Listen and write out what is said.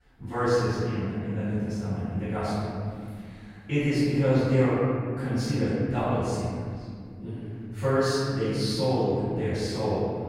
verses in in the New testament in the Gospel, it is because they are considered double sinners. Mm-hmm. First, they sold their soul